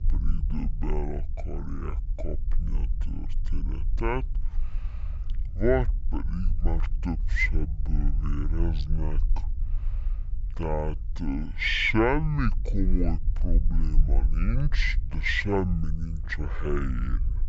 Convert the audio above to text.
időben el akarják kapni a történetet, vagy pedig már több sebből véreznek. Tehát semmi komoly probléma nincs, de semmi nincs a helyén.